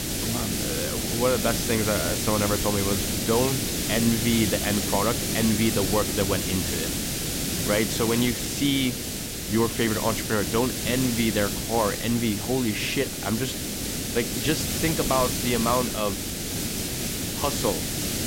man, uh, one of the best things that someone ever told me was don't envy the end product, envy the work that went into it. Right, so when you see your favorite entrepreneur, don't envy their car. Envy, holy shit! I'm just like, just think about the amount of hustle